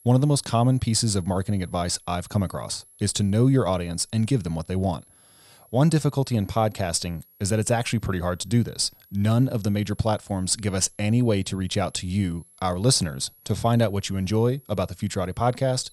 one of the most common pieces of marketing advice I've come across is to know your audience and give them what they want. One difficulty in podcasting is that it's actually pretty hard to do this. None of the major platforms give us any way to reach out to you, our listeners, to find out what you enjoy about the Futurati podcast